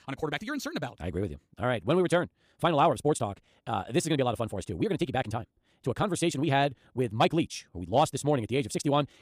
on a quarterback that you're uncertain about. I agree with you. All right, when we return, final hour of sports talk. Uh, this is going to be a lot of fun for us too. We are going to take you back in time to a conversation we had. With Mike Leach, who we lost this morning at the age of 61.